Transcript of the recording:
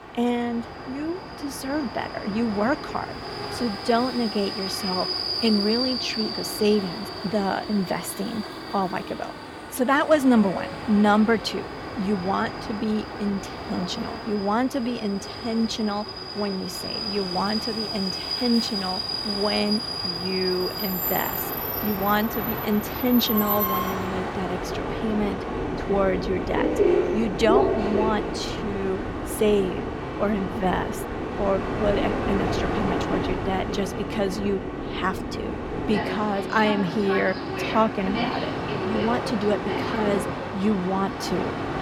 And you deserve better. You work hard. So don't negate yourself and really treat the savings, the investing all like a bill. So that was number one. Number two. You want to be intentional. You want to be intentional when you save. You want to be intentional when you invest. You want to be intentional when you make that extra payment towards your debt. You don't want to save or invest or put an extra payment towards your debt just because you have to, because I am here talking about it. You want to do it because you want to.